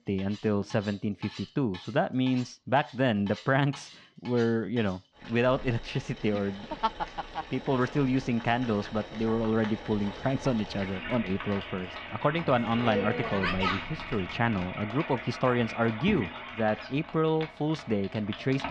until 1752 so that means back then the pranks were you know without electricity or people were still using candles but they were already pulling pranks on each other on april 1st according to an online article by the history channel a group of historians argue that April Fool's Day can be traced